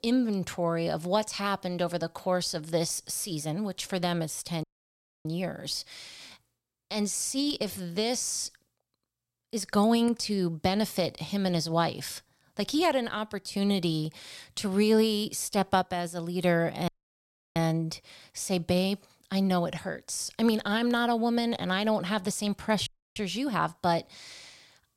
inventory of what's happened over the course of this season, which for them is 10 years, and see if this is going to benefit him and his wife. Like he had an opportunity to really step up as a leader and say, Babe, I know it hurts. I mean, I'm not a woman and I don't have the same pressures you have, but